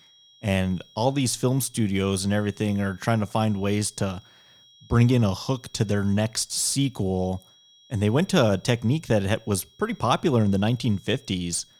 and all these film studios and everything are trying to find ways to bring in a hook to their next sequel and they went to a technique that was pretty popular in the 1950s.